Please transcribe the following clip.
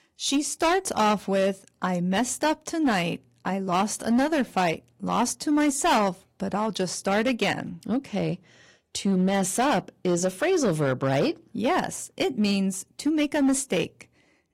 She starts off with, I messed up tonight. I lost another fight, lost to myself, but I'll just start again. Okay. To mess up is a phrasal verb, right? Yes, it means to make a mistake.